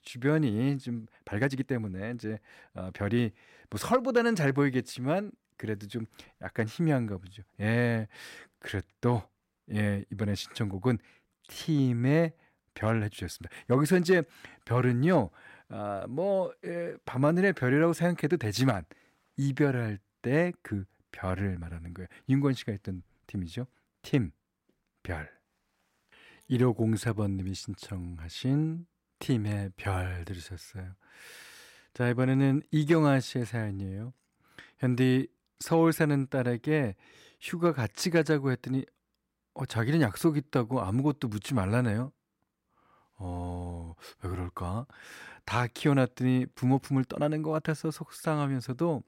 주변이 좀 밝아지기 때문에 이제 어, 별이 뭐 설보다는 잘 보이겠지만 그래도 좀 약간 희미한가 보죠. 예, 그래도 예, 이번에 신청곡은 팀의 별 해주셨습니다. 여기서 이제 별은요. 아, 뭐, 예, 밤하늘의 별이라고 생각해도 되지만 이별할 때그 별을 말하는 거예요. 윤권 씨가 했던. 팀이죠. 팀, 별. 1504번님이 신청하신 팀의 별 들으셨어요. 자, 이번에는 이경아 씨의 사연이에요. 현디, 서울 사는 딸에게 휴가 같이 가자고 했더니, 어, 자기는 약속 있다고 아무것도 묻지 말라네요? 어, 왜 그럴까? 다 키워놨더니 부모품을 떠나는 것 같아서 속상하면서도